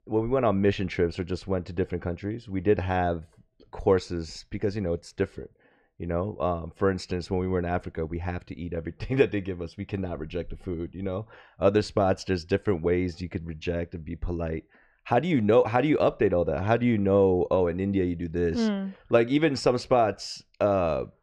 When well, we went on mission trips or just went to different countries, we did have courses because you know it's different. You know, um, for instance, when we were in Africa, we have to eat everything that they give us. We cannot reject the food. You know, other spots, there's different ways you could reject and be polite. How do you know, how do you update all that? How do you know, oh, in India you do this? Mm. Like even some spots, uh,